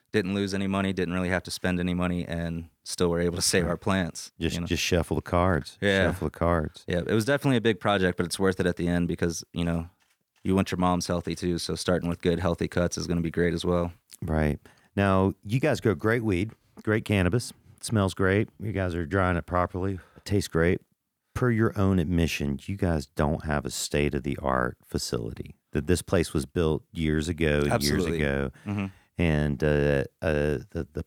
didn't lose any money. Didn't really have to spend any money, and still were able to save our plants. Just you know? just shuffle the cards. Yeah, shuffle the cards. Yeah, it was definitely a big project, but it's worth it at the end because you know you want your moms healthy too so starting with good healthy cuts is going to be great as well right now you guys grow great weed great cannabis it smells great you guys are drying it properly it tastes great per your own admission you guys don't have a state of the art facility that this place was built years ago Absolutely. years ago mm-hmm. and uh, uh, the, the